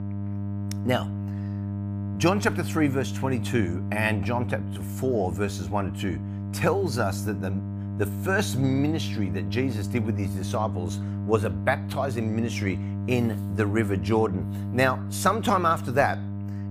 Now, John chapter three, verse 22 and John chapter four, verses one to two tells us that the, the first ministry that Jesus did with his disciples was a baptizing ministry in the river Jordan. Now, sometime after that,